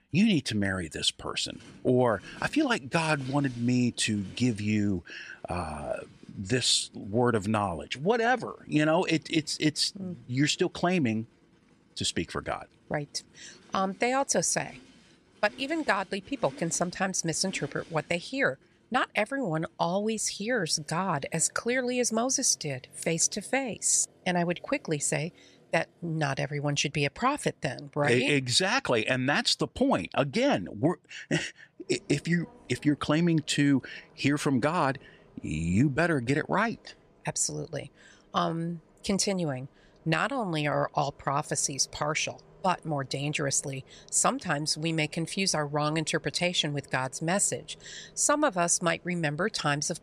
you need to marry this person." Or I feel like God wanted me to give you uh, this word of knowledge. Whatever you know, it, it's it's mm. you're still claiming to speak for God, right? Um, they also say, but even godly people can sometimes misinterpret what they hear. Not everyone always hears God as clearly as Moses did, face to face. And I would quickly say. That not everyone should be a prophet, then, right? Exactly. And that's the point. Again, we're, if, you, if you're claiming to hear from God, you better get it right. Absolutely. Um, continuing, not only are all prophecies partial, but more dangerously sometimes we may confuse our wrong interpretation with god's message some of us might remember times of